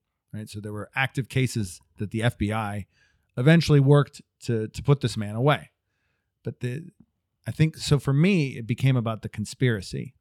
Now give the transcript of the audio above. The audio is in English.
right so there were active cases that the FBI eventually worked to to put this man away but the i think so for me it became about the conspiracy